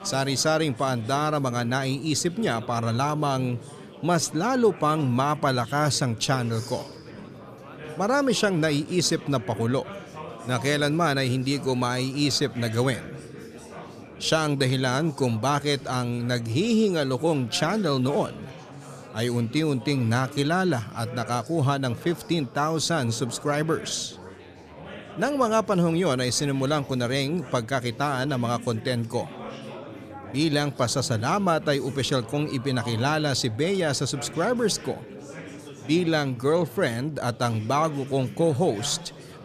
Sari-saring paandara mga naiisip niya para lamang mas lalo pang mapalakas ang channel ko. Marami siyang naiisip na pakulo na kailanman ay hindi ko maiisip na gawin. Siya ang dahilan kung bakit ang naghihingalokong channel noon ay unti-unting nakilala at nakakuha ng 15,000 subscribers. Nang mga panahong yun ay sinimulan ko na ring pagkakitaan ng mga content ko. Bilang pasasalamat ay opisyal kong ipinakilala si Bea sa subscribers ko. Bilang girlfriend at ang bago kong co-host